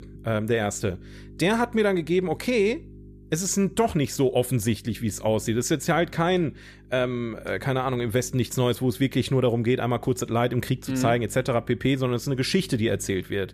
der erste, der hat mir dann gegeben, okay, es ist doch nicht so offensichtlich, wie es aussieht. Es ist jetzt ja halt kein, ähm, keine Ahnung, im Westen nichts Neues, wo es wirklich nur darum geht, einmal kurz das Leid im Krieg zu mhm. zeigen, etc. pp, sondern es ist eine Geschichte, die erzählt wird.